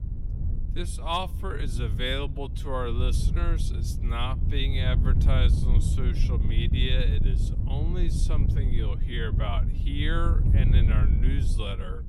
This offer is available to our listeners. It's not being advertised on social media. It is only something you'll hear about here and in our newsletter.